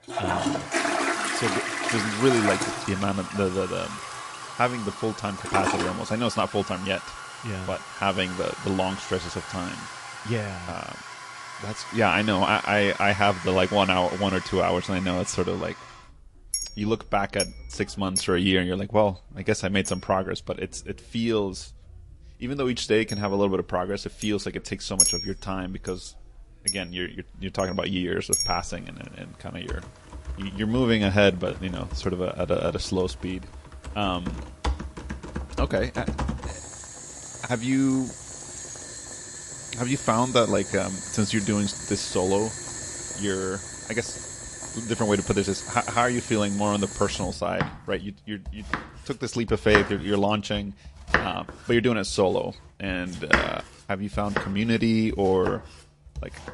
So just the, really like the, the amount of the the, the having the full time capacity almost. I know it's not full time yet. Yeah. But having the the long stretches of time. Yeah. Um, that's yeah. I know. I, I I have the like one hour, one or two hours, and I know it's sort of like you look back at 6 months or a year and you're like well i guess i made some progress but it's it feels even though each day can have a little bit of progress it feels like it takes so much of your time because again you're you're you're talking about years of passing and and kind of you're you're moving ahead but you know sort of a, at a at a slow speed um okay have you have you found that like um since you're doing this solo you're i guess Different way to put this is how are you feeling more on the personal side, right? You you're, you took this leap of faith. You're, you're launching, uh, but you're doing it solo. And uh, have you found community, or like,